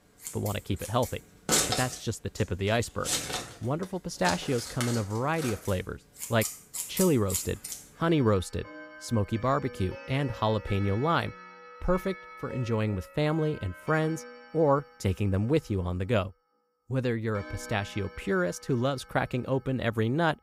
but want to keep it healthy. But that's just the tip of the iceberg. Wonderful pistachios come in a variety of flavors. Like chili roasted, honey roasted, smoky barbecue, and jalapeno lime, perfect for enjoying with family and friends or taking them with you on the go. Whether you're a pistachio purist who loves cracking open every nut